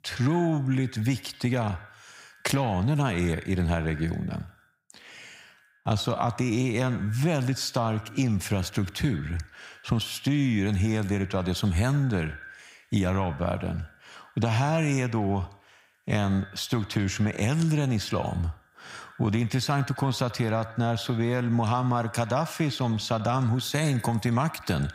viktiga klanerna är i den här regionen. Alltså att det är en väldigt stark infrastruktur som styr en hel del av det som händer i arabvärlden. Och det här är då en struktur som är äldre än islam. Och det är intressant att konstatera att när såväl Muammar Gaddafi som Saddam Hussein kom till makten